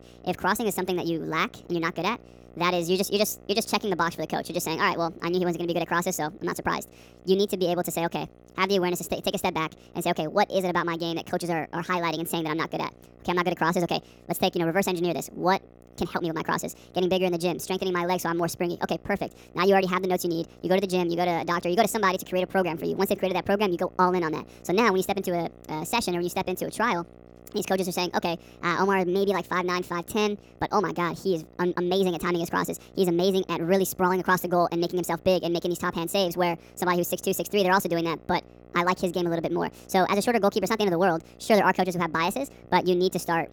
If crossing is something that you lack and you're not good at, that is you're just you just you're just checking the box for the coach. You're just saying, all right, well, I knew he wasn't going to be good at crosses, so I'm not surprised. You need to be able to say, okay. Have the awareness to stay, take a step back and say, okay, what is it about my game that coaches are, are highlighting and saying that I'm not good at? Okay, I'm not good at crosses. Okay, let's take, you know, reverse engineer this. What can help me with my crosses? Getting bigger in the gym, strengthening my legs so I'm more springy. Okay, perfect. Now you already have the notes you need. You go to the gym, you go to a doctor, you go to somebody to create a program for you. Once they've created that program, you go all in on that. So now when you step into a, a session or when you step into a trial, these coaches are saying, okay, uh, Omar may be like 5'9, five, 5'10, five, but oh my God, he is un- amazing at timing his crosses. He's amazing at really sprawling across the goal and making himself big and making these top hand saves. Where somebody who's 6'2, six, 6'3, six, they're also doing that, but I like his game a little bit more. So, as a shorter goalkeeper, it's not the end of the world. Sure, there are coaches who have biases, but you need to start